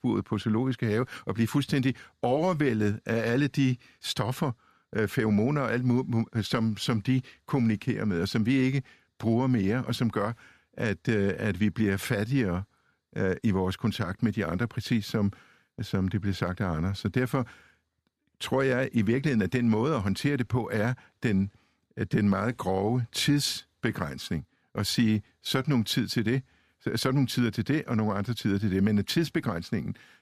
på Zoologiske Have og blive fuldstændig overvældet af alle de stoffer, feromoner og alt, som, som de kommunikerer med, og som vi ikke bruger mere, og som gør, at, at vi bliver fattigere i vores kontakt med de andre, præcis som, som det bliver sagt af andre. Så derfor tror jeg i virkeligheden, at den måde at håndtere det på er den, den meget grove tidsbegrænsning og sige, så er der nogle tid til det, så er nogle tider til det, og nogle andre tider til det. Men tidsbegrænsningen,